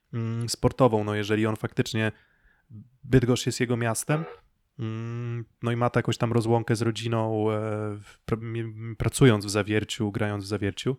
sportową, no jeżeli on faktycznie Bydgoszcz jest jego miastem, no i ma to jakąś tam rozłąkę z rodziną, pracując w zawierciu, grając w zawierciu